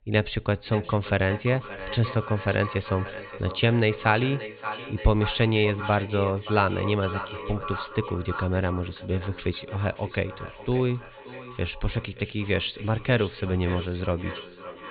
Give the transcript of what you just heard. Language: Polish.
i na przykład są konferencje to często konferencje są na ciemnej sali i pomieszczenie jest bardzo zlane, nie ma takich punktów styku, gdzie kamera może sobie wychwycić, okej, okay, to tu, wiesz, poszukić takich, wiesz, markerów sobie nie może zrobić,